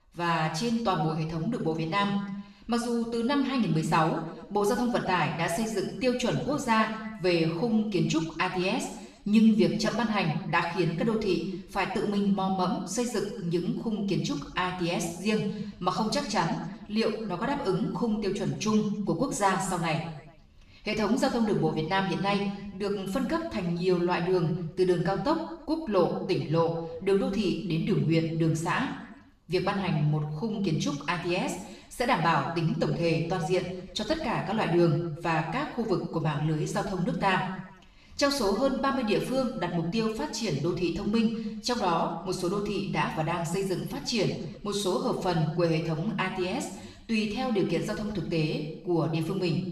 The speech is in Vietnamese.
và trên toàn bộ hệ thống đường bộ việt nam Mặc dù từ năm 2016, Bộ Giao thông Vận tải đã xây dựng tiêu chuẩn quốc gia về khung kiến trúc ITS, nhưng việc chậm ban hành đã khiến các đô thị phải tự mình mò mẫm xây dựng những khung kiến trúc ITS riêng mà không chắc chắn liệu nó có đáp ứng khung tiêu chuẩn chung của quốc gia sau này. Hệ thống giao thông đường bộ Việt Nam hiện nay được phân cấp thành nhiều loại đường từ đường cao tốc, quốc lộ, tỉnh lộ, đường đô thị đến đường huyện, đường xã việc ban hành một khung kiến trúc ITS sẽ đảm bảo tính tổng thể toàn diện cho tất cả các loại đường và các khu vực của mạng lưới giao thông nước ta. Trong số hơn 30 địa phương đặt mục tiêu phát triển đô thị thông minh, trong đó một số đô thị đã và đang xây dựng phát triển một số hợp phần của hệ thống ITS tùy theo điều kiện giao thông thực tế của địa phương mình